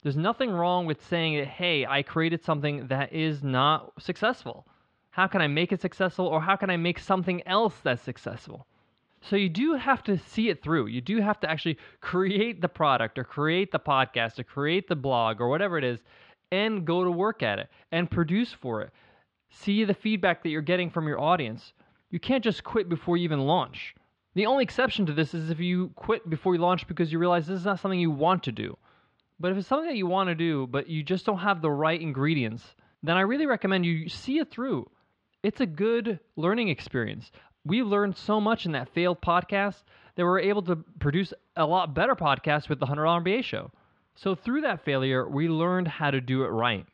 There's nothing wrong with saying, that, "Hey, I created something that is not successful." How can I make it successful or how can I make something else that's successful? So, you do have to see it through. You do have to actually create the product or create the podcast or create the blog or whatever it is and go to work at it and produce for it. See the feedback that you're getting from your audience. You can't just quit before you even launch. The only exception to this is if you quit before you launch because you realize this is not something you want to do. But if it's something that you want to do, but you just don't have the right ingredients, then I really recommend you see it through. It's a good learning experience. we learned so much in that failed podcast that we we're able to produce a lot better podcasts with the $100 MBA show. So through that failure, we learned how to do it right.